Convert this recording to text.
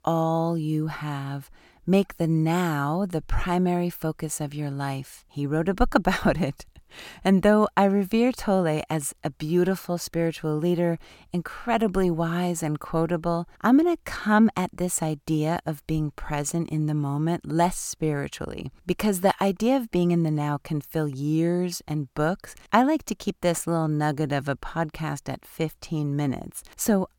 all you have. Make the now the primary focus of your life. He wrote a book about it and though i revere tole as a beautiful spiritual leader incredibly wise and quotable i'm going to come at this idea of being present in the moment less spiritually because the idea of being in the now can fill years and books i like to keep this little nugget of a podcast at 15 minutes so